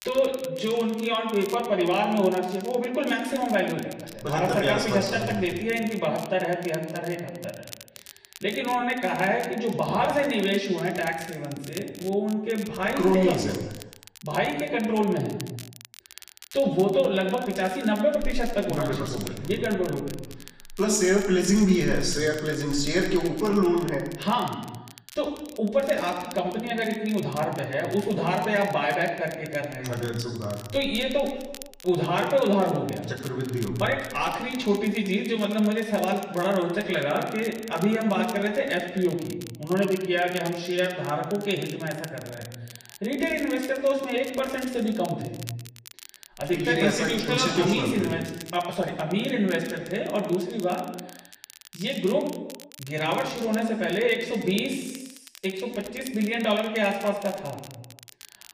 तो जो उनकी ऑन पेपर परिवार में ओनरशिप है वो बिल्कुल मैक्सिमम वैल्यू तक है भारत सरकार पिछहत्तर तक देती है इनकी बहत्तर है तिहत्तर है इकहत्तर है, है लेकिन उन्होंने कहा है कि जो बाहर से निवेश हुए हैं टैक्स हेवन से वो उनके भाई के गप, हैं। भाई के कंट्रोल में है तो वो तो लगभग पिचासी नब्बे प्रतिशत तक हो ये गड़बड़ हो गई प्लस शेयर तो, प्लेजिंग भी है शेयर प्लेजिंग शेयर के ऊपर लोन है हाँ ऊपर से आपकी कंपनी अगर इतनी उधार पे है उस उधार पे आप करके कर तो तो उधार उधार मतलब कर उन्होंने भी किया रिटेल इन्वेस्टर तो उसमें एक से भी कम थे और दूसरी बात ये ग्रुप गिरावट शुरू होने से पहले एक एक बिलियन डॉलर के आसपास का था